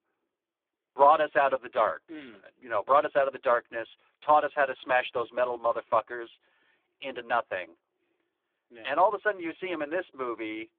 brought us out of the dark, mm. you know, brought us out of the darkness, taught us how to smash those metal motherfuckers. Into nothing, yeah. and all of a sudden you see him in this movie,